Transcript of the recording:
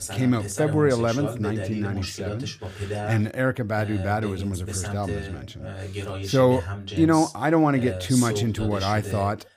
Came out February 11th, 1997. And Erica Badu Baduism was her first album, as mentioned. So, you know, I don't want to get too much into what I thought.